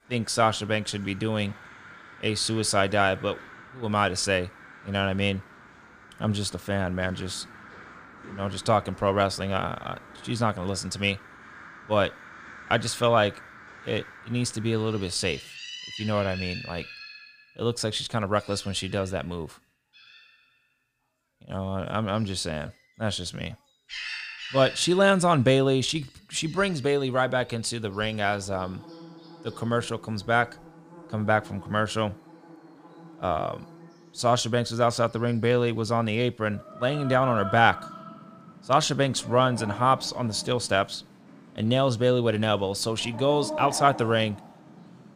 think sasha banks should be doing a suicide dive, but who am i to say? you know what i mean? i'm just a fan, man. just, you know, just talking pro wrestling, uh, she's not going to listen to me. but i just feel like it, it needs to be a little bit safe, if you know what i mean. like, it looks like she's kind of reckless when she does that move. You know, I'm, I'm just saying. That's just me. But she lands on Bailey. She she brings Bailey right back into the ring as um the commercial comes back. Coming back from commercial. Um, Sasha Banks was outside the ring. Bailey was on the apron, laying down on her back. Sasha Banks runs and hops on the steel steps and nails Bailey with an elbow. So she goes outside the ring